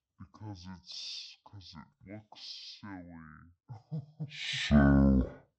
Because it's because it looks silly. so